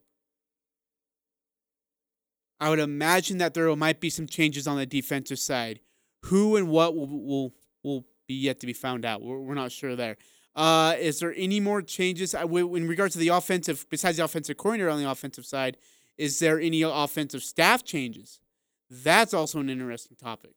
I would imagine that there might be some changes on the defensive side. Who and what will will, will be yet to be found out. We're, we're not sure there. Uh, is there any more changes I w- in regards to the offensive besides the offensive coordinator on the offensive side? Is there any offensive staff changes? That's also an interesting